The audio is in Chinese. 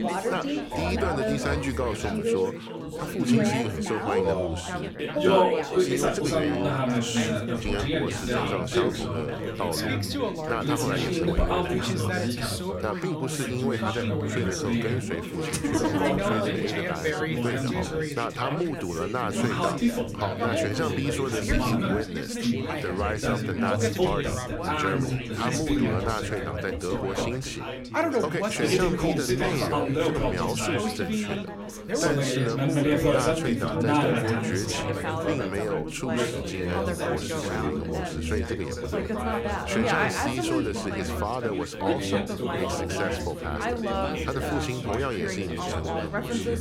。那第一段的第三句告诉我们说，他父亲是一个很受欢迎的牧师。那是因为这个原因，使金恩博士走上相同的道路。那他后来也成为一位牧师嘛？那并不是因为他在五岁的时候跟随父亲去了欧洲，所以这个 A 的答案是不对的哈。那他目睹了纳粹党。好，那选项 B 说的是 He witnessed the rise of the Nazi Party in Germany。他目睹了纳粹党在德国兴起。OK，选项 B 的内容这个描述是正确的，但是呢，目睹纳粹党在德国崛起，并没有促使金恩博士成为一个牧师，所以这个也不对。选项 C 说的是 His father was also a successful pastor，他的父亲同样也是一名成功的牧师